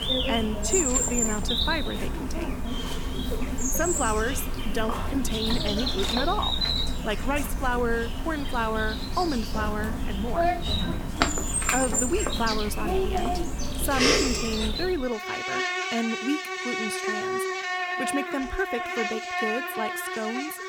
and 2. the amount of fiber they contain. Some flours don't contain any gluten at all, like rice flour, corn flour, almond flour, and more. Of the wheat flours on hand, some contain very little fiber and weak gluten strands, which make them perfect for baked goods like scones,